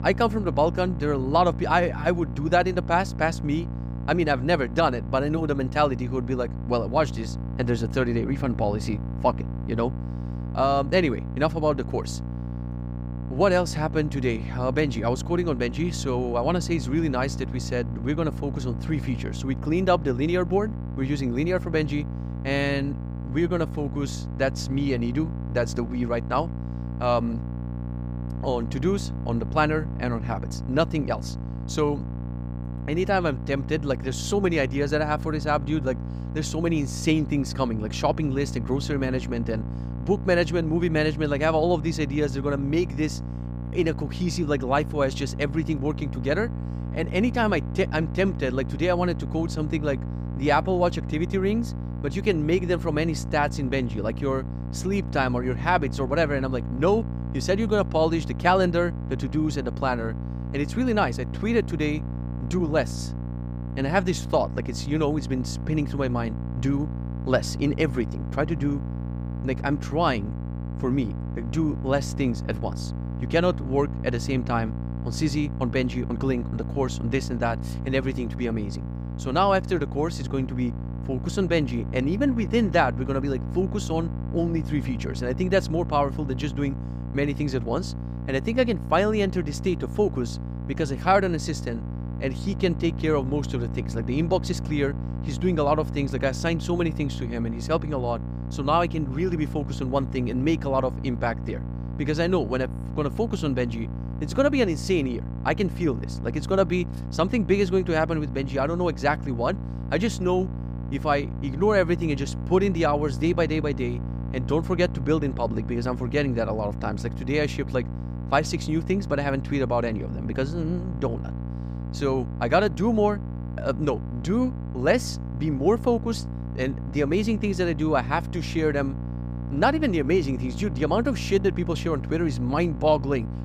i come from the balkan there are a lot of people I-, I would do that in the past past me I mean, I've never done it, but I know the mentality would be like, well, I watched this and there's a 30-day refund policy. Fuck it, you know? Um, anyway, enough about the course. What else happened today? Uh, Benji, I was quoting on Benji. So I want to say it's really nice that we said we're going to focus on three features. So we cleaned up the linear board. We're using linear for Benji. And we're going to focus, that's me and Idu. That's the we right now. Um, on to-dos, on the planner, and on habits. Nothing else. So... Anytime I'm tempted, like there's so many ideas that I have for this app, dude. Like there's so many insane things coming, like shopping list and grocery management and book management, movie management. Like I have all of these ideas. They're gonna make this in a cohesive, like life wise just everything working together. And anytime I te- I'm tempted, like today I wanted to code something like the Apple Watch activity rings, but you can make them from any stats in Benji, like your sleep time or your habits or whatever. And I'm like, no, you said you're gonna polish the calendar, the to dos, and the planner. And it's really nice. I tweeted today. Do less. And I have this thought, like it's, you know, it's been spinning through my mind do less in everything. Try to do, like, I'm trying for me, like, do less things at once. You cannot work at the same time on Sizi, on Benji, on Glink, on the course, on this and that, and everything to be amazing. So now, after the course, it's going to be focus on Benji. And even within that, we're going to be like focus on only three features. And I think that's more powerful than just doing many things at once. And I think I can finally enter the state of focus because I hired an assistant and he can take care of most of the things like the inbox is clear he's doing a lot of things like i assigned so many things to him and he's helping a lot so now i can really be focused on one thing and make a lot of impact there because i know when i'm going to focus on benji it's going to be an insane year i can feel this like it's going to be something big is going to happen with benji i don't know exactly what i just know if i ignore everything and just put in the hours day by day by day and don't forget to build in public because i'm forgetting that a lot of times like today i shipped like five six new things but i haven't tweeted about any of them because mm, donut so i gotta do more uh, no do less be more focused and the amazing things that i do i have to share them not even the amazing things dude the amount of shit that people share on twitter is mind boggling